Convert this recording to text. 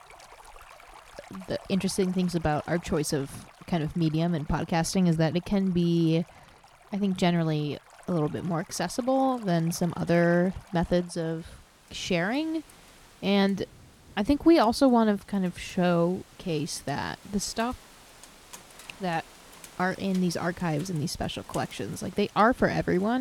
the interesting things about our choice of. Kind of medium and podcasting is that it can be, I think, generally a little bit more accessible than some other methods of sharing. And I think we also want to kind of showcase that the stuff that are in these archives and these special collections, like they are for